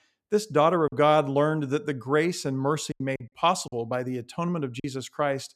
this daughter of God learned that the grace and mercy made possible by the atonement of Jesus Christ